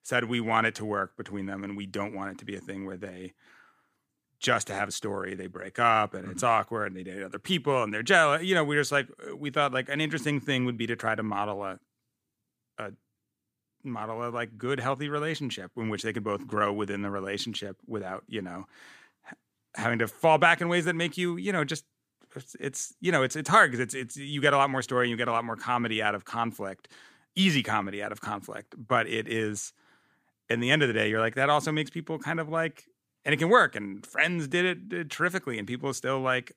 Said we want it to work between them and we don't want it to be a thing where they just to have a story, they break up and mm-hmm. it's awkward and they date other people and they're jealous. You know, we just like, we thought like an interesting thing would be to try to model a, a, model a like good, healthy relationship in which they could both grow within the relationship without, you know, having to fall back in ways that make you, you know, just, it's, it's you know, it's, it's hard because it's, it's, you get a lot more story, and you get a lot more comedy out of conflict, easy comedy out of conflict, but it is, and the end of the day you're like that also makes people kind of like and it can work and friends did it did terrifically and people still like